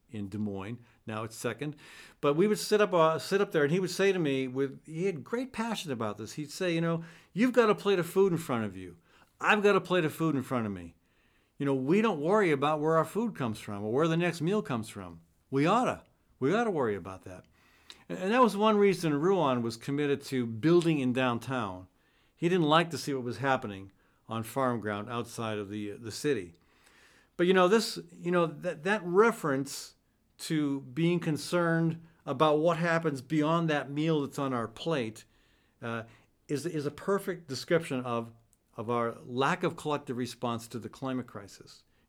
in Des Moines. Now it's second. But we would sit up, uh, sit up there, and he would say to me, with he had great passion about this. He'd say, You know, you've got a plate of food in front of you, I've got a plate of food in front of me. You know, we don't worry about where our food comes from or where the next meal comes from. We ought to, we ought to worry about that and that was one reason Ruan was committed to building in downtown he didn't like to see what was happening on farm ground outside of the, uh, the city but you know this you know that, that reference to being concerned about what happens beyond that meal that's on our plate uh, is, is a perfect description of, of our lack of collective response to the climate crisis